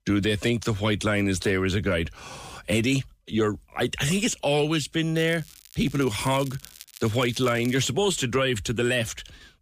Do they think the white line is there as a guide? Eddie, you're, I, I think it's always been there. People who hog the white line you're supposed to drive to the left